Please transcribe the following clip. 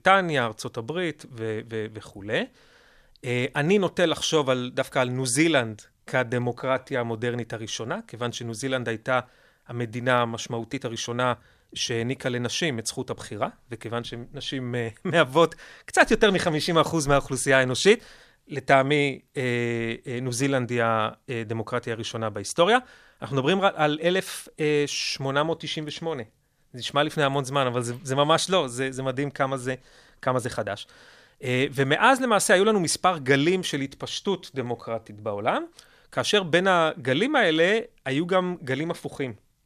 ארה״ב ו- ו- וכולי. אה, אני נוטה לחשוב על, דווקא על ניו זילנד כדמוקרטיה המודרנית הראשונה, כיוון שניו זילנד הייתה המדינה המשמעותית הראשונה שהעניקה לנשים את זכות הבחירה, וכיוון שנשים אה, מהוות קצת יותר מ-50% מהאוכלוסייה האנושית. לטעמי אה, אה, ניו זילנד היא אה, הדמוקרטיה הראשונה בהיסטוריה. אנחנו מדברים על 1898. זה נשמע לפני המון זמן, אבל זה, זה ממש לא, זה, זה מדהים כמה זה, כמה זה חדש. אה, ומאז למעשה היו לנו מספר גלים של התפשטות דמוקרטית בעולם, כאשר בין הגלים האלה היו גם גלים הפוכים,